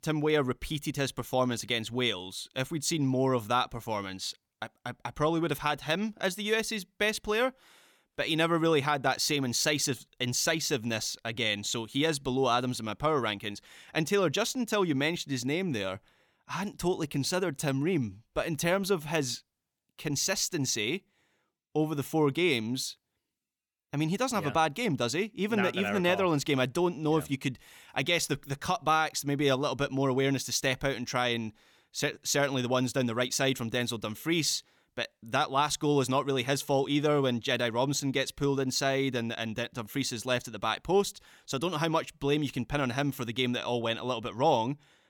Tim Weir repeated his performance against Wales. If we'd seen more of that performance, I I, I probably would have had him as the US's best player. But he never really had that same incisive incisiveness again. So he is below Adams in my power rankings. And Taylor, just until you mentioned his name there, I hadn't totally considered Tim Ream. But in terms of his consistency over the four games, I mean, he doesn't yeah. have a bad game, does he? Even Not the Even the Netherlands game, I don't know yeah. if you could. I guess the the cutbacks, maybe a little bit more awareness to step out and try and certainly the ones down the right side from Denzel Dumfries. But that last goal is not really his fault either when Jedi Robinson gets pulled inside and and Dumfries De- is left at the back post. So I don't know how much blame you can pin on him for the game that all went a little bit wrong